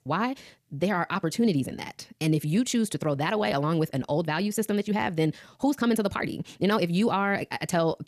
Why? There are opportunities in that. And if you choose to throw that away along with an old value system that you have, then. Who's coming to the party? You know, if you are, I, I tell